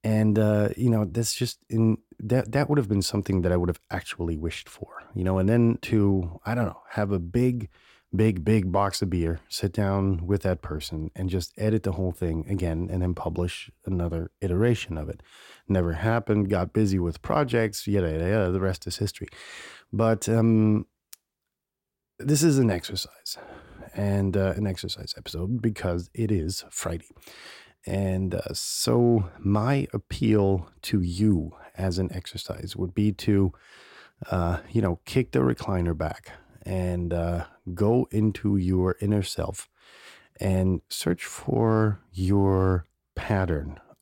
and uh you know that's just in that that would have been something that I would have actually wished for you know and then to I don't know have a big big big box of beer sit down with that person and just edit the whole thing again and then publish another iteration of it never happened got busy with projects yeah yeah yeah the rest is history but um, this is an exercise and uh, an exercise episode because it is friday and uh, so my appeal to you as an exercise would be to uh, you know kick the recliner back and uh, go into your inner self and search for your pattern